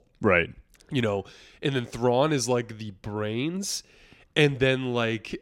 right? You know, and then Thrawn is like the brains. And then, like